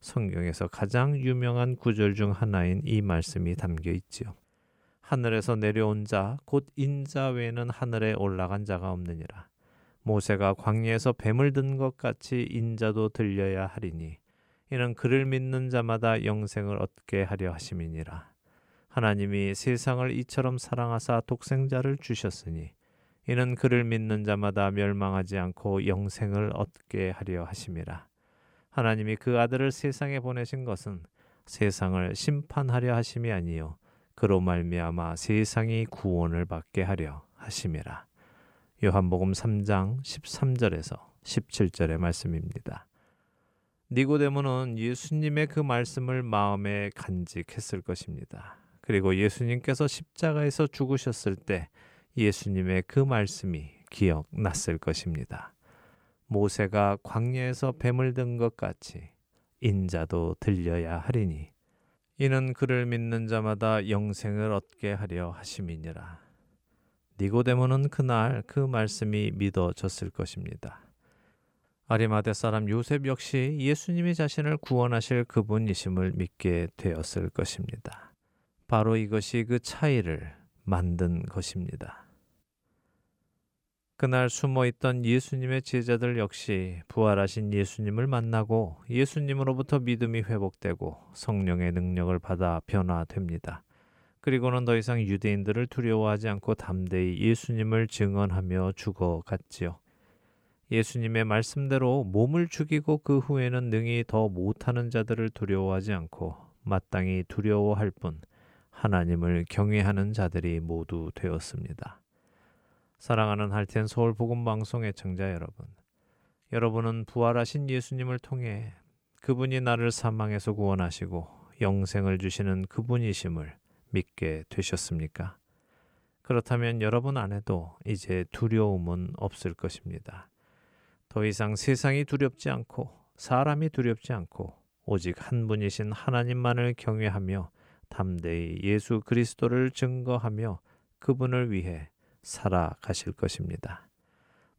성경에서 가장 유명한 구절 중 하나인 이 말씀이 담겨 있지요. 하늘에서 내려온 자곧 인자 외에는 하늘에 올라간 자가 없느니라. 모세가 광리에서 뱀을 든것 같이 인자도 들려야 하리니 이는 그를 믿는 자마다 영생을 얻게 하려 하심이니라. 하나님이 세상을 이처럼 사랑하사 독생자를 주셨으니 이는 그를 믿는 자마다 멸망하지 않고 영생을 얻게 하려 하심니라 하나님이 그 아들을 세상에 보내신 것은 세상을 심판하려 하심이 아니요 그로 말미암아 세상이 구원을 받게 하려 하심니라 요한복음 3장 13절에서 17절의 말씀입니다. 니고데모는 예수님의 그 말씀을 마음에 간직했을 것입니다. 그리고 예수님께서 십자가에서 죽으셨을 때 예수님의 그 말씀이 기억났을 것입니다. 모세가 광야에서 뱀을 든것 같이 인자도 들려야 하리니 이는 그를 믿는 자마다 영생을 얻게 하려 하심이니라. 니고데모는 그날 그 말씀이 믿어졌을 것입니다. 아리마대 사람 요셉 역시 예수님이 자신을 구원하실 그분이심을 믿게 되었을 것입니다. 바로 이것이 그 차이를 만든 것입니다. 그날 숨어 있던 예수님의 제자들 역시 부활하신 예수님을 만나고 예수님으로부터 믿음이 회복되고 성령의 능력을 받아 변화됩니다. 그리고는 더 이상 유대인들을 두려워하지 않고 담대히 예수님을 증언하며 죽어갔지요. 예수님의 말씀대로 몸을 죽이고 그 후에는 능히 더 못하는 자들을 두려워하지 않고 마땅히 두려워할 뿐 하나님을 경외하는 자들이 모두 되었습니다. 사랑하는 할텐 서울 복음 방송의 청자 여러분. 여러분은 부활하신 예수님을 통해 그분이 나를 사망에서 구원하시고 영생을 주시는 그분이심을 믿게 되셨습니까? 그렇다면 여러분 안에도 이제 두려움은 없을 것입니다. 더 이상 세상이 두렵지 않고 사람이 두렵지 않고 오직 한 분이신 하나님만을 경외하며 담대히 예수 그리스도를 증거하며 그분을 위해 살아가실 것입니다.